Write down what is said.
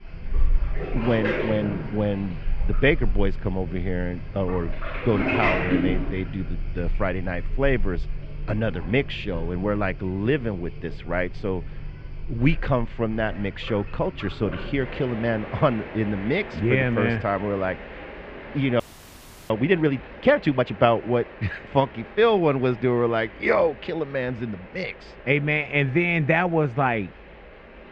when when when the baker boys come over here and or go to power and they they do the the friday night flavors another mix show and we're like living with this right so we come from that mix show culture, so to hear Killer Man on in the mix yeah, for the man. first time, we we're like, you know, we didn't really care too much about what Funky Phil one was doing. We we're like, Yo, Killer Man's in the mix, Hey man. And then that was like,